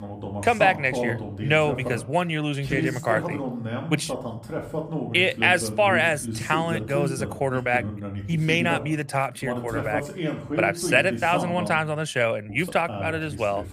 come back next year? No, because one, you're losing J.J. McCarthy, which, it, as far as talent goes as a quarterback, he may not be the top tier quarterback, but I've said it 1001 times on the show, and you've talked about it as well.